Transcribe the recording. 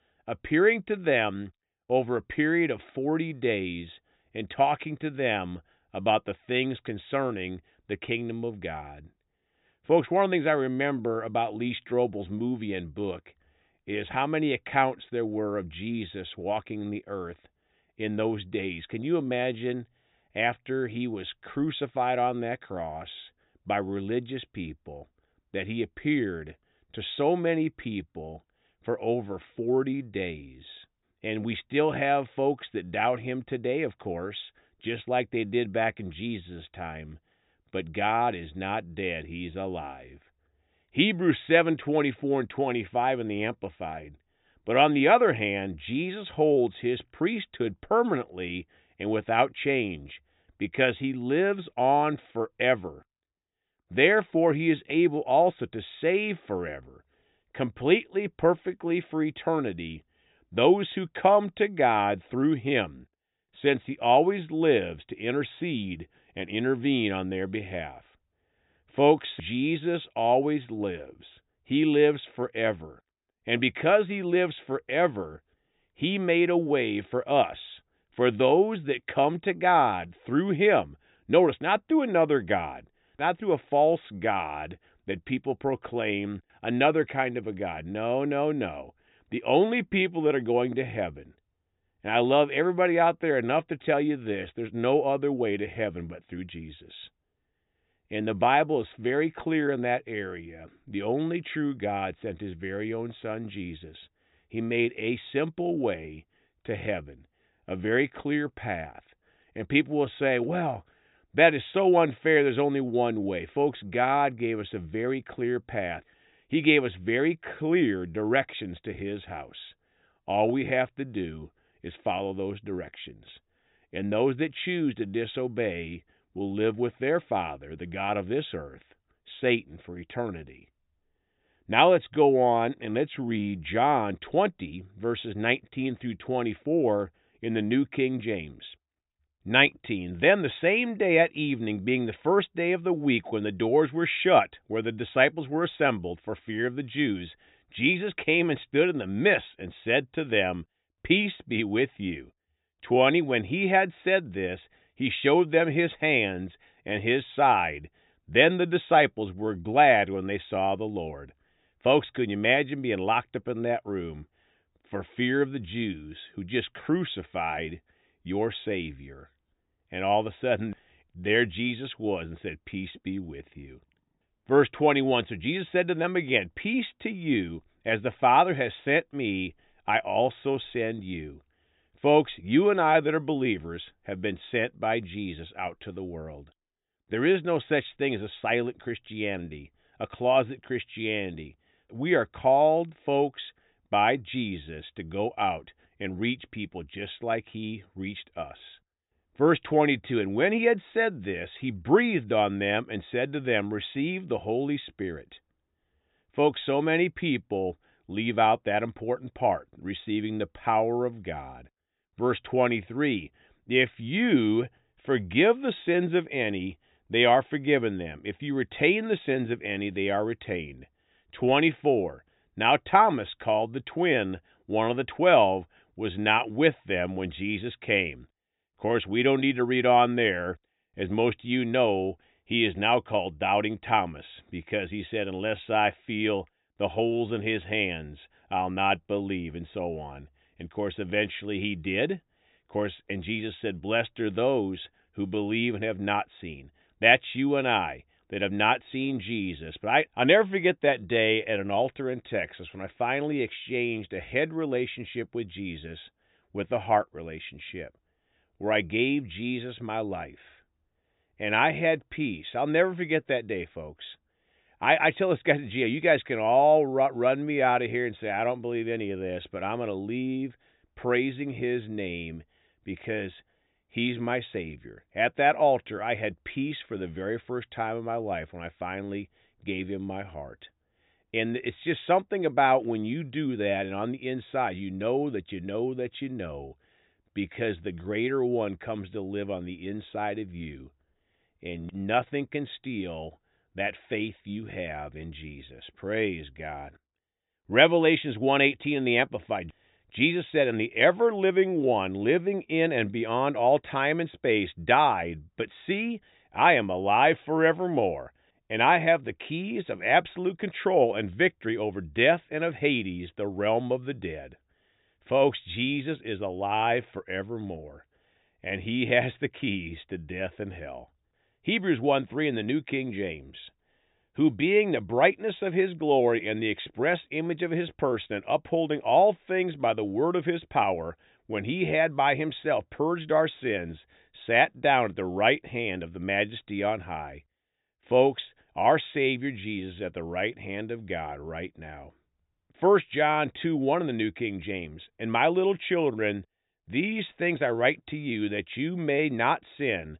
appearing to them. Over a period of 40 days, and talking to them about the things concerning the kingdom of God. Folks, one of the things I remember about Lee Strobel's movie and book is how many accounts there were of Jesus walking the earth in those days. Can you imagine, after he was crucified on that cross by religious people, that he appeared to so many people for over 40 days? and we still have folks that doubt him today of course just like they did back in Jesus time but god is not dead he's alive hebrews 7:24 and 25 in the amplified but on the other hand jesus holds his priesthood permanently and without change because he lives on forever therefore he is able also to save forever completely perfectly for eternity those who come to God through him, since he always lives to intercede and intervene on their behalf. Folks, Jesus always lives. He lives forever. And because he lives forever, he made a way for us, for those that come to God through him. Notice, not through another God, not through a false God that people proclaim another kind of a God. No, no, no. The only people that are going to heaven, and I love everybody out there enough to tell you this there's no other way to heaven but through Jesus. And the Bible is very clear in that area. The only true God sent his very own son, Jesus. He made a simple way to heaven, a very clear path. And people will say, well, that is so unfair. There's only one way. Folks, God gave us a very clear path. He gave us very clear directions to his house. All we have to do is follow those directions. And those that choose to disobey will live with their father, the God of this earth, Satan, for eternity. Now let's go on and let's read John 20, verses 19 through 24 in the New King James. 19 Then the same day at evening being the first day of the week when the doors were shut where the disciples were assembled for fear of the Jews Jesus came and stood in the midst and said to them peace be with you 20 When he had said this he showed them his hands and his side then the disciples were glad when they saw the lord folks could you imagine being locked up in that room for fear of the Jews who just crucified your savior and all of a sudden, there Jesus was and said, Peace be with you. Verse 21. So Jesus said to them again, Peace to you. As the Father has sent me, I also send you. Folks, you and I that are believers have been sent by Jesus out to the world. There is no such thing as a silent Christianity, a closet Christianity. We are called, folks, by Jesus to go out and reach people just like he reached us. Verse 22, and when he had said this, he breathed on them and said to them, Receive the Holy Spirit. Folks, so many people leave out that important part, receiving the power of God. Verse 23, if you forgive the sins of any, they are forgiven them. If you retain the sins of any, they are retained. 24, now Thomas called the twin, one of the twelve, was not with them when Jesus came. Of course, we don't need to read on there. As most of you know, he is now called Doubting Thomas because he said, Unless I feel the holes in his hands, I'll not believe, and so on. And of course, eventually he did. Of course, and Jesus said, Blessed are those who believe and have not seen. That's you and I that have not seen Jesus. But I, I'll never forget that day at an altar in Texas when I finally exchanged a head relationship with Jesus with a heart relationship. Where I gave Jesus my life, and I had peace. I'll never forget that day, folks. I, I tell this guys, gee, you guys can all run, run me out of here and say, I don't believe any of this, but I'm going to leave praising His name because he's my Savior. At that altar, I had peace for the very first time in my life when I finally gave him my heart. And it's just something about when you do that and on the inside, you know that you know that you know because the greater one comes to live on the inside of you, and nothing can steal that faith you have in Jesus. Praise God. Revelations 1.18 in the Amplified, Jesus said, And the ever-living one, living in and beyond all time and space, died. But see, I am alive forevermore, and I have the keys of absolute control and victory over death and of Hades, the realm of the dead folks jesus is alive forevermore and he has the keys to death and hell hebrews 1 3 in the new king james who being the brightness of his glory and the express image of his person and upholding all things by the word of his power when he had by himself purged our sins sat down at the right hand of the majesty on high folks our savior jesus is at the right hand of god right now first john 2 1 in the new king james and my little children these things i write to you that you may not sin